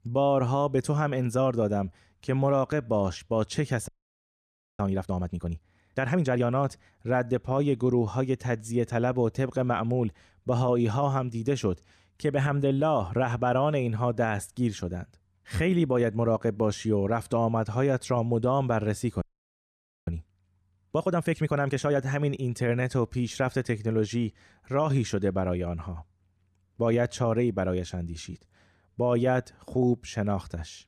بارها به تو هم انذار دادم که مراقب باش با چه کسانی رفت آمد می کنی. در همین جریانات رد پای گروه های تجزیه طلب و طبق معمول به ها هم دیده شد که به همدلله رهبران اینها دستگیر شدند خیلی باید مراقب باشی و رفت آمدهایت را مدام بررسی کنی با خودم فکر می کنم که شاید همین اینترنت و پیشرفت تکنولوژی راهی شده برای آنها. باید چارهای برایش اندیشید. باید خوب شناختش.